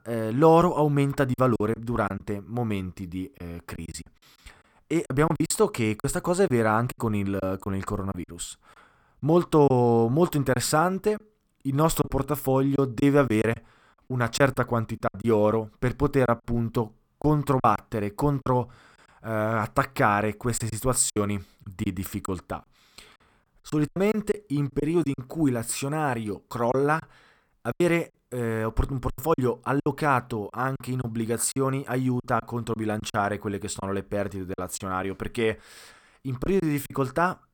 eh, l'oro aumenta di valore durante momenti di eh, crisi e abbiamo visto che questa cosa è vera anche con il, con il coronavirus. Molto, molto interessante. Il nostro portafoglio deve avere una certa quantità di oro per poter appunto controbattere, contro, eh, attaccare queste situazioni di difficoltà. Solitamente in periodi in cui l'azionario crolla, avere eh, un portafoglio allocato anche in obbligazioni aiuta a controbilanciare quelle che sono le perdite dell'azionario, perché in periodi di difficoltà